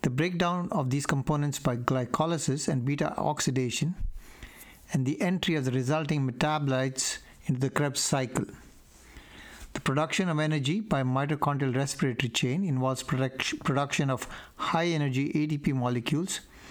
the breakdown of these components by glycolysis and beta oxidation, and the entry of the resulting metabolites into the Krebs cycle. The production of energy by mitochondrial respiratory chain involves product- production of High energy ATP molecules